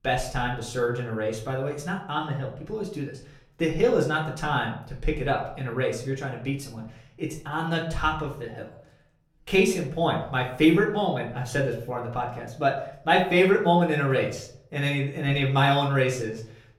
best time to surge in a race. By the way, it's not on the hill. People always do this. The hill is not the time to pick it up in a race. If you're trying to beat someone, it's on the top of the hill. Case in point, my favorite moment. I've said this before on the podcast, but my favorite moment in a race, in any, in any of my own races.